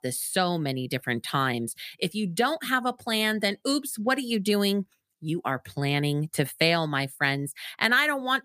this so many different times. If you don't have a plan, then oops, what are you doing? You are planning to fail, my friends. And I don't want